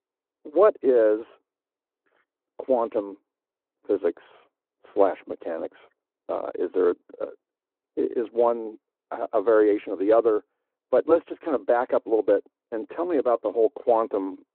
what is quantum physics slash mechanics? Uh, is there a, is one a variation of the other? but let's just kind of back up a little bit and tell me about the whole quantum